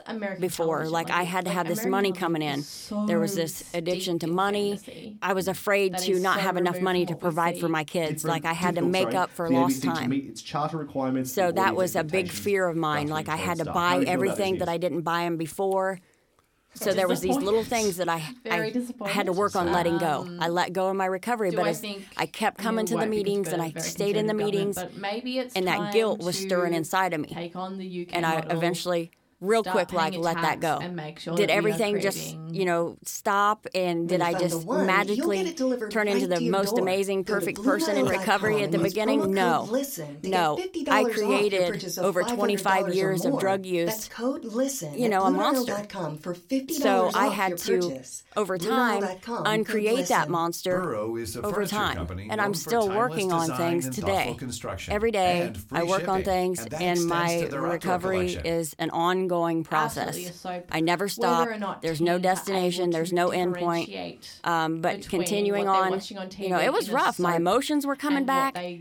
before. Like I had to have this money coming in. There was this addiction to money. I was afraid to not have enough money to provide for my kids, like I had to make up for lost time, so that was a big fear of mine. like I had to buy everything that I didn't buy them before, so there was these little things that i I had to work on letting go. I let go of my recovery, but as I kept coming to the meetings and I stayed in the meetings, and that guilt was stirring inside of me, and I eventually real quick, like let that go. did everything just you know, stop and did I just magically turn into the most amazing, perfect person in recovery at the beginning? No, no. I created over 25 years of drug use, you know, a monster. So I had to, over time, uncreate that monster over time. And I'm still working on things today. Every day I work on things and my recovery is an ongoing process i never stop there's no destination there's no endpoint um, but continuing on you know it was rough my emotions were coming back